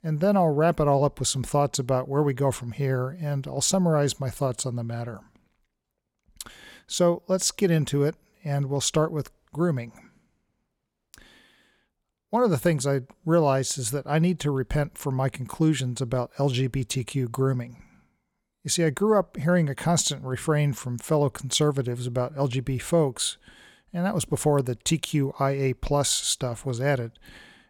And then I'll wrap it all up with some thoughts about where we go from here, and I'll summarize my thoughts on the matter. So let's get into it, and we'll start with grooming. One of the things I realized is that I need to repent for my conclusions about LGBTQ grooming. You see, I grew up hearing a constant refrain from fellow conservatives about LGB folks, and that was before the TQIA plus stuff was added,